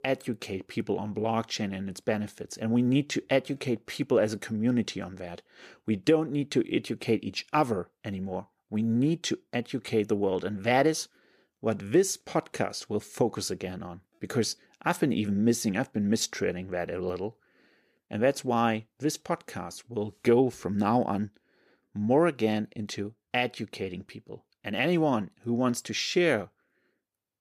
educate people on blockchain and its benefits. And we need to educate people as a community on that. We don't need to educate each other anymore. We need to educate the world. And that is what this podcast will focus again on. Because I've been even missing, I've been mistreading that a little. And that's why this podcast will go from now on more again into educating people, and anyone who wants to share